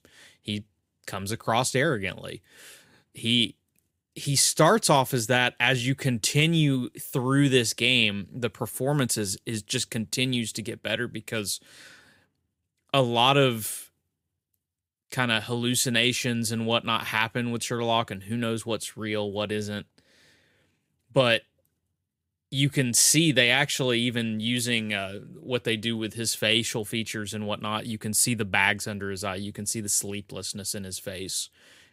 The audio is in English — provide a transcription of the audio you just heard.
he comes across arrogantly. He he starts off as that as you continue through this game, the performances is just continues to get better because a lot of kind of hallucinations and whatnot happen with Sherlock and who knows what's real, what isn't. But you can see they actually even using uh, what they do with his facial features and whatnot you can see the bags under his eye you can see the sleeplessness in his face